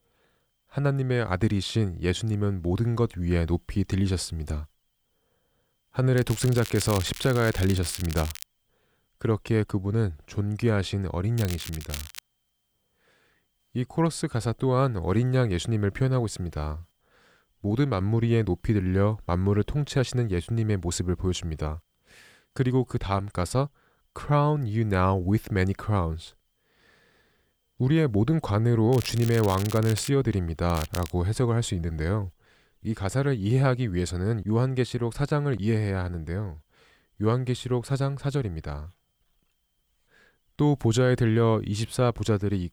하나님의 아들이신 예수님은 모든 것 위에 높이 들리셨습니다. 하늘의 독생자께서 십자가에 달리셨습니다. 그렇게 그분은 존귀하신 어린 양이십니다. 이 코러스 가사 또한 어린 양 예수님을 표현하고 있습니다. 모든 만물 위에 높이 들려 만물을 통치하시는 예수님의 모습을 보여줍니다. 그리고 그 다음 가사, Crown you now with many crowns. 우리의 모든 관으로 주님의 왕관을 쓰여 드립니다라고 해석을 할수 있는데요. 이 가사를 이해하기 위해서는 요한계시록 사장을 이해해야 하는데요. 요한계시록 4장 4절입니다. 또 보좌에 들려 24 보좌들이